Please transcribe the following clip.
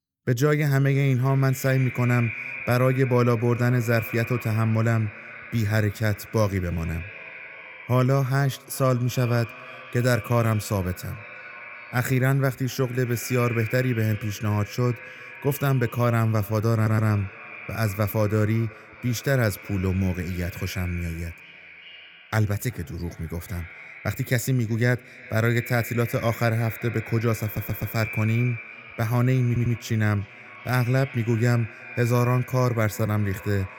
به جای همه اینها من سعی می کنم برای بالا بردن ظرفیت و تحملم بی حرکت باقی بمانم. حالا هشت سال می شود که در کارم ثابتم. اخیرا وقتی شغل بسیار بهتری به هم پیشنهاد شد گفتم به کارم وفادارم و از وفاداری بیشتر از پول و موقعیت خوشم میآید. البته که دروغ می گفتم. وقتی کسی می گوید برای تعطیلات آخر هفته به کجا سفر کنیم بهانه ای می چینم و اغلب می گویم هزاران کار بر سرم ریخته